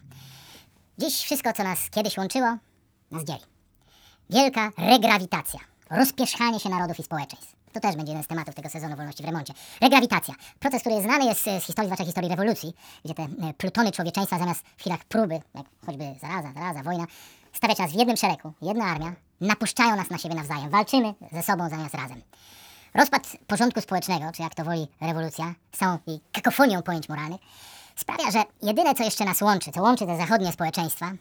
Dziś wszystko, co nas kiedyś łączyło, nas no. dzieli. Wielka regrawitacja, rozpieszczanie się narodów i społeczeństw. To też będzie jeden z tematów tego sezonu wolności w remoncie. Regrawitacja. Proces, który jest znany jest z historii, zwłaszcza historii rewolucji, gdzie te plutony człowieczeństwa zamiast w chwilach próby, jak choćby zaraza, zaraza, wojna stawiać nas w jednym szeregu, jedna armia napuszczają nas na siebie nawzajem. Walczymy ze sobą zamiast razem. Rozpad porządku społecznego, czy jak to woli rewolucja, są i kakofonią pojęć moralnych sprawia, że jedyne co jeszcze nas łączy, co łączy te zachodnie społeczeństwa